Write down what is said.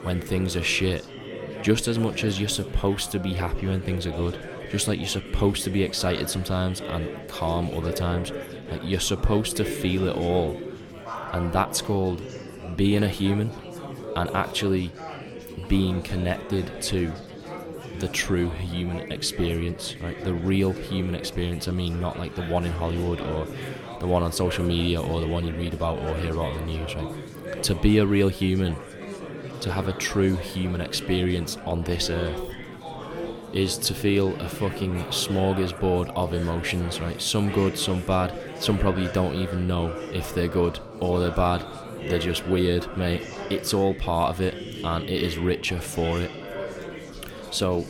when things are shit just as much as you're supposed to be happy when things are good just like you're supposed to be excited sometimes and calm other times like you're supposed to feel it all and that's called being a human and actually being connected to the true human experience, right? The real human experience. I mean, not like the one in Hollywood or the one on social media or the one you read about or hear about on the news, right? To be a real human, to have a true human experience on this earth is to feel a fucking smorgasbord of emotions, right? Some good, some bad, some probably don't even know if they're good or they're bad they're just weird mate it's all part of it and it is richer for it so